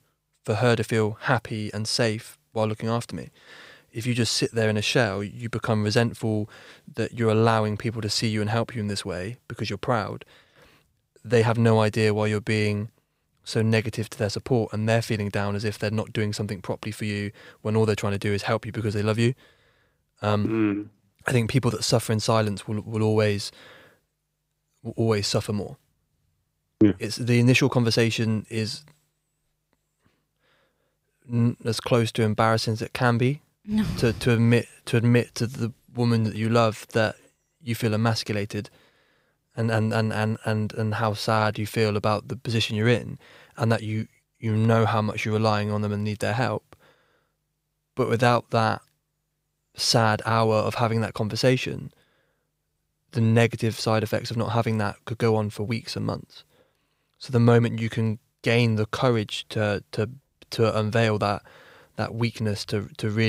for her to feel happy and safe while looking after me. If you just sit there in a shell, you become resentful that you're allowing people to see you and help you in this way because you're proud they have no idea why you're being so negative to their support and they're feeling down as if they're not doing something properly for you when all they're trying to do is help you because they love you um mm. i think people that suffer in silence will will always will always suffer more yeah. it's the initial conversation is n- as close to embarrassing as it can be no. to to admit to admit to the woman that you love that you feel emasculated and, and and and and how sad you feel about the position you're in and that you you know how much you're relying on them and need their help. But without that sad hour of having that conversation, the negative side effects of not having that could go on for weeks and months. So the moment you can gain the courage to to to unveil that that weakness to to